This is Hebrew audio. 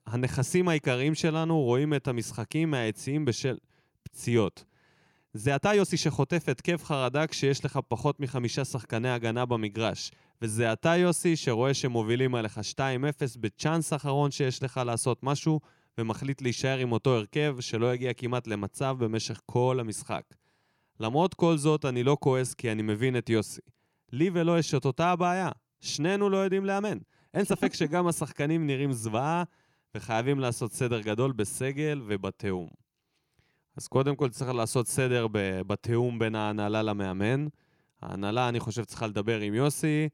הנכסים העיקריים שלנו רואים את המשחקים מהעצים בשל פציעות. זה אתה יוסי שחוטף התקף חרדה כשיש לך פחות מחמישה שחקני הגנה במגרש, וזה אתה יוסי שרואה שמובילים עליך 2-0 בצ'אנס האחרון שיש לך לעשות משהו. ומחליט להישאר עם אותו הרכב שלא יגיע כמעט למצב במשך כל המשחק. למרות כל זאת, אני לא כועס כי אני מבין את יוסי. לי ולו יש את אותה הבעיה. שנינו לא יודעים לאמן. אין ספק שגם השחקנים נראים זוועה, וחייבים לעשות סדר גדול בסגל ובתיאום. אז קודם כל צריך לעשות סדר בתיאום בין ההנהלה למאמן. ההנהלה, אני חושב, צריכה לדבר עם יוסי